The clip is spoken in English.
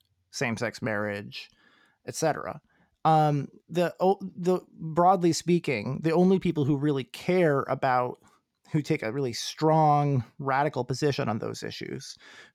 same-sex marriage, etc. Um, the the broadly speaking, the only people who really care about, who take a really strong radical position on those issues,